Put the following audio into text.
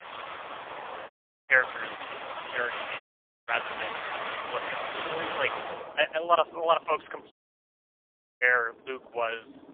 you know character's journey is rather than what the obstacle is like I, a lot of a lot of folks complained where luke was